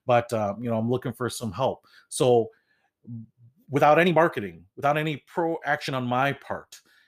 but uh, you know i'm looking for some help so b- without any marketing without any pro action on my part